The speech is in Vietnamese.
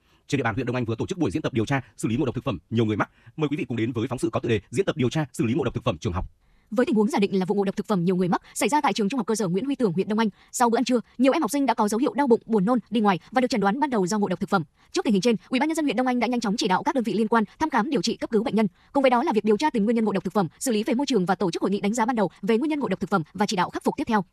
Trên địa bàn huyện Đông Anh vừa tổ chức buổi diễn tập điều tra xử lý ngộ độc thực phẩm nhiều người mắc. Mời quý vị cùng đến với phóng sự có tựa đề Diễn tập điều tra xử lý ngộ độc thực phẩm trường học. Với tình huống giả định là vụ ngộ độc thực phẩm nhiều người mắc xảy ra tại trường Trung học cơ sở Nguyễn Huy Tưởng huyện Đông Anh sau bữa ăn trưa nhiều em học sinh đã có dấu hiệu đau bụng, buồn nôn, đi ngoài và được chẩn đoán ban đầu do ngộ độc thực phẩm. Trước tình hình trên, Ủy ban nhân dân huyện Đông Anh đã nhanh chóng chỉ đạo các đơn vị liên quan thăm khám, điều trị, cấp cứu bệnh nhân. Cùng với đó là việc điều tra tìm nguyên nhân ngộ độc thực phẩm, xử lý về môi trường và tổ chức hội nghị đánh giá ban đầu về nguyên nhân ngộ độc thực phẩm và chỉ đạo khắc phục tiếp theo.